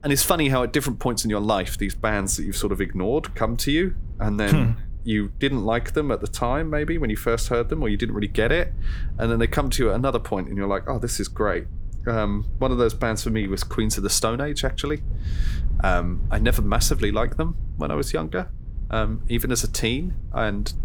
and it's funny how, at different points in your life, these bands that you've sort of ignored come to you and then hmm. you didn't like them at the time, maybe when you first heard them, or you didn't really get it. And then they come to you at another point and you're like, oh, this is great. Um, one of those bands for me was Queens of the Stone Age, actually. Um, I never massively liked them when I was younger, um, even as a teen. And